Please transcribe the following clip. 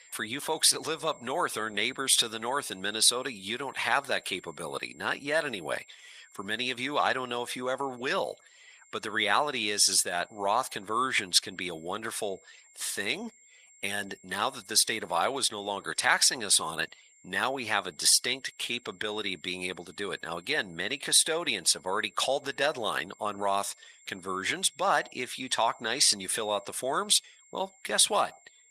for you folks that live up north or neighbors to the north in minnesota you don't have that capability not yet anyway for many of you i don't know if you ever will but the reality is is that roth conversions can be a wonderful thing and now that the state of Iowa is no longer taxing us on it, now we have a distinct capability of being able to do it. Now, again, many custodians have already called the deadline on Roth conversions, but if you talk nice and you fill out the forms, well, guess what?